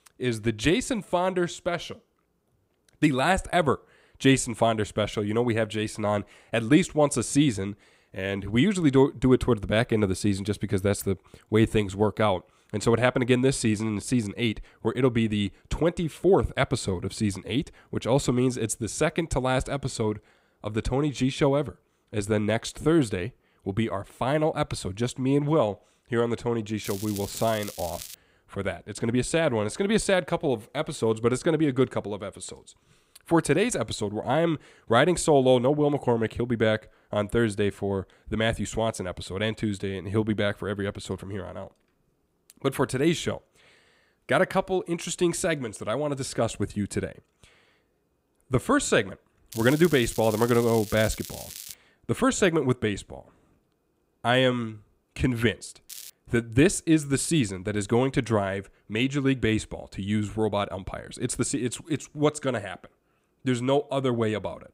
is the Jason Fonder special. The last ever Jason Fonder special. You know we have Jason on at least once a season and we usually do, do it toward the back end of the season just because that's the way things work out. And so it happened again this season in season 8 where it'll be the 24th episode of season 8, which also means it's the second to last episode of the Tony G Show ever, as the next Thursday will be our final episode. Just me and Will here on the Tony G Show, we will sign off for that. It's going to be a sad one. It's going to be a sad couple of episodes, but it's going to be a good couple of episodes. For today's episode, where I'm riding solo, no Will McCormick, he'll be back on Thursday for the Matthew Swanson episode and Tuesday, and he'll be back for every episode from here on out. But for today's show, got a couple interesting segments that I want to discuss with you today. The first segment, we're going to do baseball, then we're going to go basketball. The first segment with baseball. I am convinced that this is the season that is going to drive Major League Baseball to use robot umpires. It's the it's, it's what's going to happen. There's no other way about